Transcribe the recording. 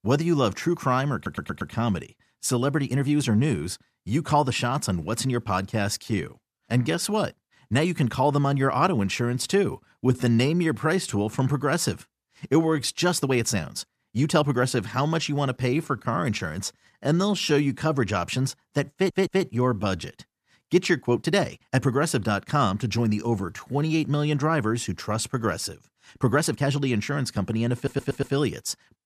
whether you love true crime or comedy celebrity interviews or news you call the shots on what's in your podcast queue and guess what now you can call them on your auto insurance too with the name your price tool from progressive it works just the way it sounds you tell progressive how much you want to pay for car insurance and they'll show you coverage options that fit your budget Get your quote today at progressive.com to join the over 28 million drivers who trust Progressive. Progressive Casualty Insurance Company and Affiliates.